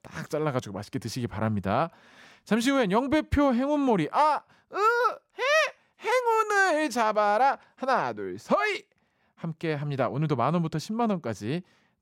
잘라가지고 맛있게 드시기 바랍니다. 잠시 후엔 영배표 행운머리 아으해 행운을 잡아라 하나 둘 서이 함께 합니다. 오늘도 만 원부터 십만 원까지.